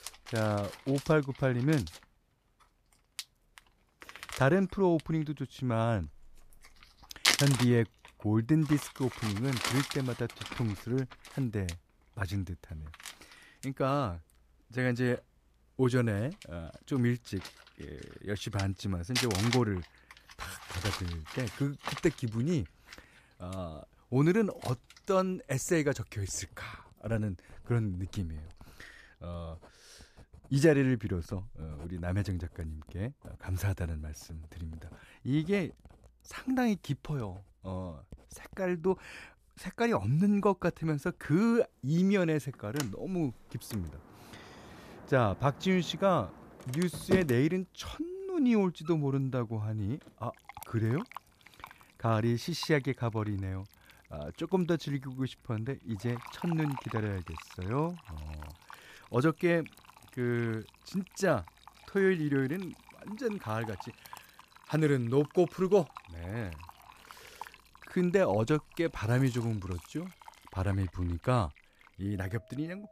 5898님은 다른 프로 오프닝도 좋지만 현디의 골든 디스크 오프닝은 들을 때마다 뒤통수를 한대 맞은 듯하네요. 그러니까 제가 이제 오전에, 어, 좀 일찍, 예, 10시 반쯤에서 이제 원고를 딱 받아들일 때, 그, 그때 기분이, 어, 오늘은 어떤 에세이가 적혀 있을까라는 그런 느낌이에요. 어, 이 자리를 빌어서 어, 우리 남해정 작가님께 어, 감사하다는 말씀 드립니다. 이게 상당히 깊어요. 어, 색깔도, 색깔이 없는 것 같으면서 그 이면의 색깔은 너무 깊습니다. 자, 박지윤 씨가 뉴스에 내일은 첫 눈이 올지도 모른다고 하니, 아 그래요? 가을이 시시하게 가버리네요. 아, 조금 더 즐기고 싶었는데 이제 첫눈 기다려야겠어요. 어 저께 그 진짜 토요일 일요일은 완전 가을같이 하늘은 높고 푸르고. 네. 근데 어저께 바람이 조금 불었죠? 바람이 부니까 이 낙엽들이